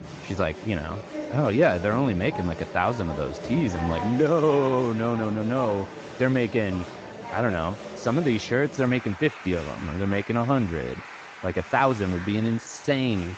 She's like, you know, Oh yeah. They're only making like a thousand of those teas. I'm like, no, no, no, no, no. They're making, I don't know. Some of these shirts, they're making 50 of them or they're making a hundred, like a thousand would be an insane